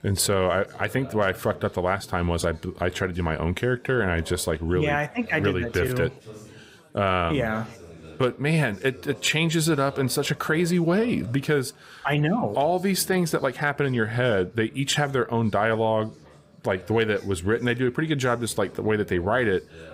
And so I, I think the way I fucked up the last time was I, I, tried to do my own character and I just like really, yeah, I think I really biffed it. Um, yeah. But man, it, it changes it up in such a crazy way because I know all these things that like happen in your head. They each have their own dialogue like the way that it was written they do a pretty good job just like the way that they write it